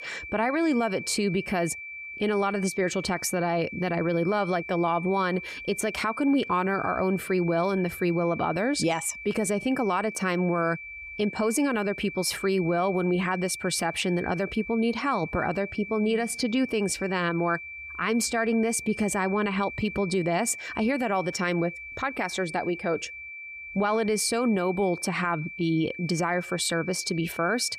but i really love it too because in a lot of the spiritual texts that i that i really love like the law of one it's like how can we honor our own free will and the free will of others yes because i think a lot of time we're imposing on other people's free will when we have this perception that other people need help or other people need us to do things for them or i'm starting this because i want to help people do this i hear that all the time with podcasters that we coach while it is so noble to have the desire for service to be first,